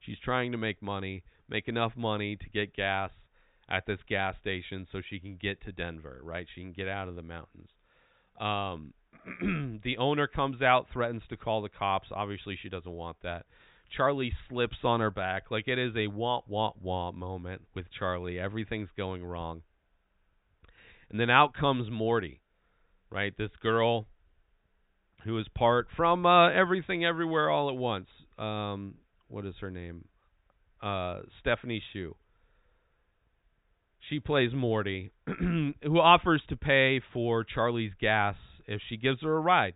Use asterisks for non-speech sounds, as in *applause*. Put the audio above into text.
She's trying to make money, make enough money to get gas at this gas station so she can get to Denver. Right, she can get out of the mountains. Um, *clears throat* the owner comes out, threatens to call the cops. Obviously, she doesn't want that. Charlie slips on her back, like it is a want want want moment with Charlie. Everything's going wrong and then out comes morty right this girl who is part from uh, everything everywhere all at once um, what is her name uh, stephanie shu she plays morty *clears throat* who offers to pay for charlie's gas if she gives her a